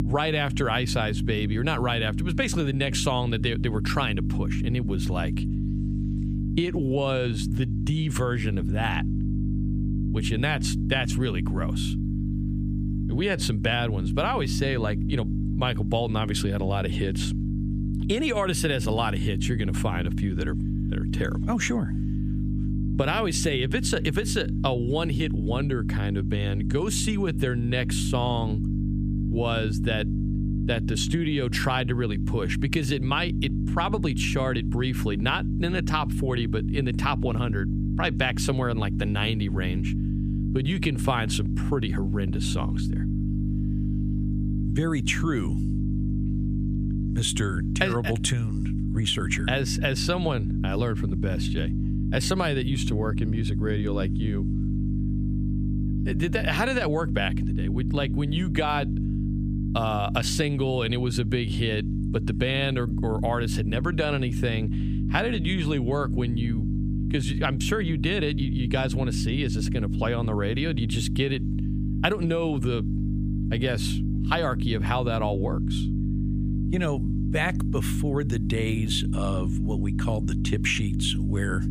right after Ice Ice Baby, or not right after, it was basically the next song that they, they were trying to push. And it was like it was the D version of that. Which and that's that's really gross. We had some bad ones, but I always say, like, you know, Michael Bolton obviously had a lot of hits. Any artist that has a lot of hits, you're going to find a few that are that are terrible. Oh, sure. But I always say if it's a if it's a, a one-hit wonder kind of band, go see what their next song was that that the studio tried to really push because it might it probably charted briefly, not in the top 40 but in the top 100, probably back somewhere in like the 90 range, but you can find some pretty horrendous songs there. Very true. Mr. Terrible as, Tuned Researcher. As as someone, I learned from the best, Jay. As somebody that used to work in music radio like you, did that? how did that work back in the day? Like when you got uh, a single and it was a big hit, but the band or, or artist had never done anything, how did it usually work when you? Because I'm sure you did it. You, you guys want to see, is this going to play on the radio? Do you just get it? I don't know the, I guess, hierarchy of how that all works. You know, back before the days of what we called the tip sheets, where